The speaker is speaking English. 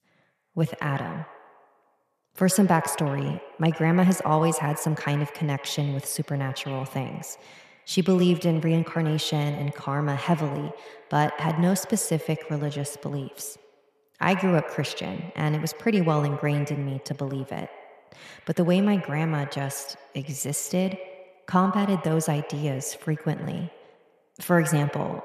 with Adam. For some backstory, my grandma has always had some kind of connection with supernatural things. She believed in reincarnation and karma heavily, but had no specific religious beliefs. I grew up Christian, and it was pretty well ingrained in me to believe it. But the way my grandma just existed combated those ideas frequently. For example,